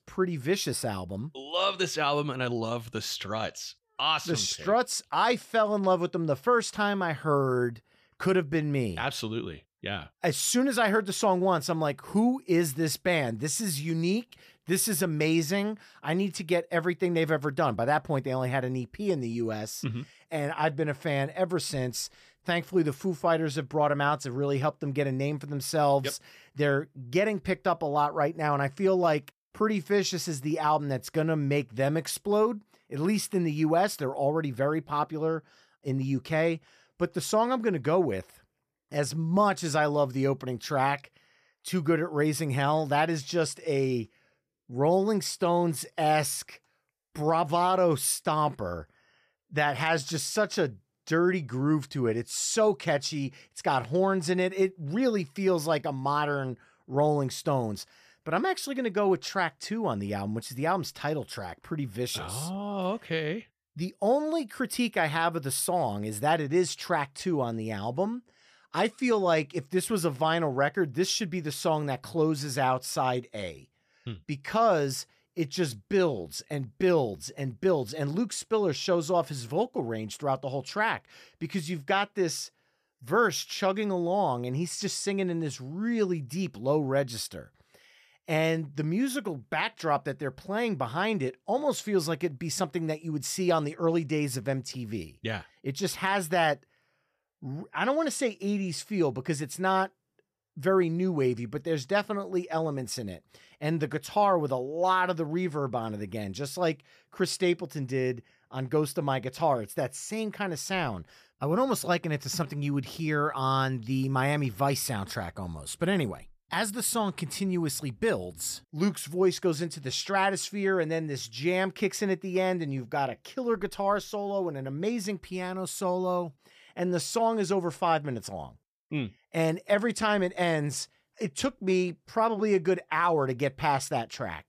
Pretty Vicious album. Love this album, and I love the Struts. Awesome. The pick. Struts, I fell in love with them the first time I heard, could have been me. Absolutely. Yeah, as soon as I heard the song once, I'm like, "Who is this band? This is unique. This is amazing. I need to get everything they've ever done." By that point, they only had an EP in the U.S., mm-hmm. and I've been a fan ever since. Thankfully, the Foo Fighters have brought them out. to really helped them get a name for themselves. Yep. They're getting picked up a lot right now, and I feel like Pretty Fish. This is the album that's gonna make them explode. At least in the U.S., they're already very popular in the UK. But the song I'm gonna go with. As much as I love the opening track, Too Good at Raising Hell, that is just a Rolling Stones esque bravado stomper that has just such a dirty groove to it. It's so catchy. It's got horns in it. It really feels like a modern Rolling Stones. But I'm actually going to go with track two on the album, which is the album's title track Pretty Vicious. Oh, okay. The only critique I have of the song is that it is track two on the album. I feel like if this was a vinyl record, this should be the song that closes outside A hmm. because it just builds and builds and builds. And Luke Spiller shows off his vocal range throughout the whole track because you've got this verse chugging along and he's just singing in this really deep, low register. And the musical backdrop that they're playing behind it almost feels like it'd be something that you would see on the early days of MTV. Yeah. It just has that. I don't want to say 80s feel because it's not very new wavy, but there's definitely elements in it. And the guitar with a lot of the reverb on it again, just like Chris Stapleton did on Ghost of My Guitar. It's that same kind of sound. I would almost liken it to something you would hear on the Miami Vice soundtrack almost. But anyway. As the song continuously builds, Luke's voice goes into the stratosphere, and then this jam kicks in at the end, and you've got a killer guitar solo and an amazing piano solo. And the song is over five minutes long. Mm. And every time it ends, it took me probably a good hour to get past that track